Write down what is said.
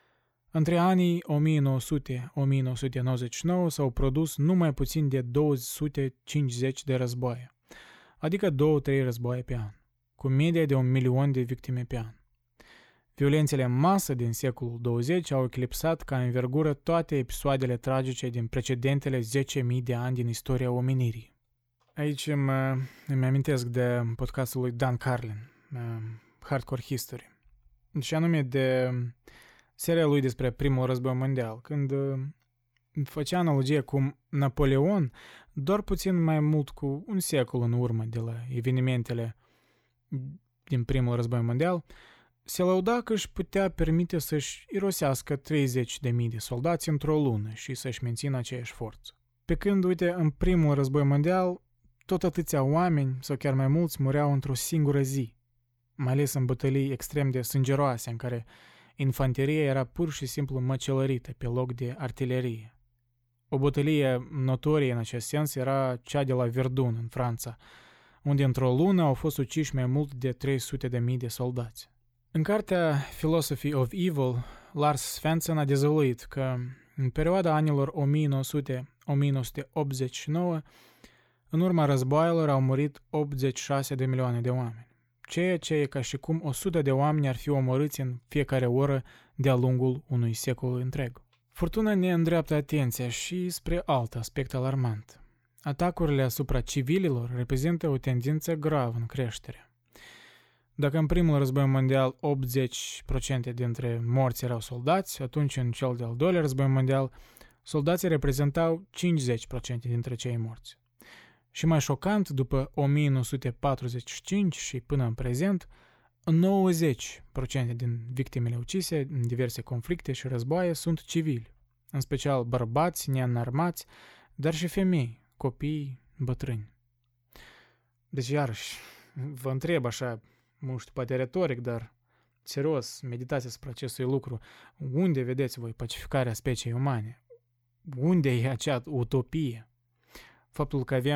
Între anii 1900-1999 s-au produs numai puțin de 250 de războaie, adică 2-3 războaie pe an, cu media de un milion de victime pe an. Violențele în masă din secolul XX au eclipsat ca învergură toate episoadele tragice din precedentele 10.000 de ani din istoria omenirii. Aici îmi, îmi amintesc de podcastul lui Dan Carlin, Hardcore History, și anume de seria lui despre primul război mondial, când făcea analogie cu Napoleon doar puțin mai mult cu un secol în urmă de la evenimentele din primul război mondial, se lauda că își putea permite să-și irosească 30 de mii de soldați într-o lună și să-și mențină aceeași forță. Pe când, uite, în primul război mondial, tot atâția oameni, sau chiar mai mulți, mureau într-o singură zi, mai ales în bătălii extrem de sângeroase, în care infanteria era pur și simplu măcelărită pe loc de artilerie. O bătălie notorie în acest sens era cea de la Verdun, în Franța, unde într-o lună au fost uciși mai mult de 300 de soldați. În cartea Philosophy of Evil, Lars Svensson a dezvăluit că în perioada anilor 1900-1989, în urma războaielor, au murit 86 de milioane de oameni. Ceea ce e ca și cum 100 de oameni ar fi omorâți în fiecare oră de-a lungul unui secol întreg. Furtuna ne îndreaptă atenția și spre alt aspect alarmant. Atacurile asupra civililor reprezintă o tendință gravă în creștere. Dacă în primul război mondial 80% dintre morți erau soldați, atunci în cel de-al doilea război mondial soldații reprezentau 50% dintre cei morți. Și mai șocant, după 1945 și până în prezent, 90% din victimele ucise în diverse conflicte și războaie sunt civili, în special bărbați, neanarmați, dar și femei, copii, bătrâni. Deci, iarăși, vă întreb, așa. Nu știu, poate retoric, dar serios, meditați asupra acestui lucru. Unde vedeți voi pacificarea speciei umane? Unde e acea utopie? Faptul că